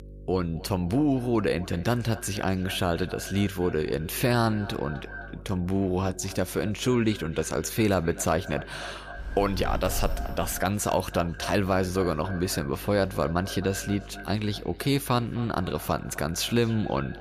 und Tomburu der Intendant hat sich eingeschaltet das Lied wurde entfernt und Tomburu hat sich dafür entschuldigt und das als Fehler bezeichnet und ja, das hat das Ganze auch dann teilweise sogar noch ein bisschen befeuert, weil manche das Lied eigentlich okay fanden, andere fanden es ganz schlimm und